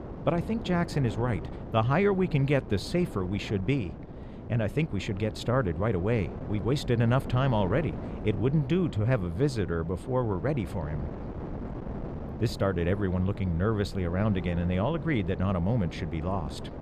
but I think Jackson is right. the higher we can get, the safer we should be and i think we should get started right away we've wasted enough time already it wouldn't do to have a visitor before we're ready for him this started everyone looking nervously around again and they all agreed that not a moment should be lost